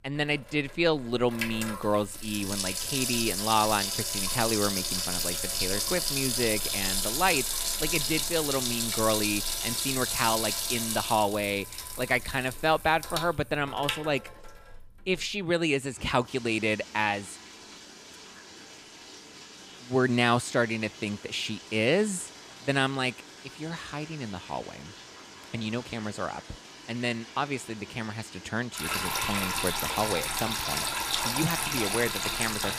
And then I did feel a little mean girls-y when like Katie and Lala and Christina Kelly were making fun of like the Taylor Swift music and the lights, like it did feel a little mean girly and seeing Raquel like in the hallway, like I kind of felt bad for her. But then I'm also like, if she really is as calculated as we're now starting to think that she is, then I'm like, if you're hiding in the hallway and you know cameras are up. And then obviously the camera has to turn to you because it's pointing towards the hallway at some point. So you have to be aware that the cameras are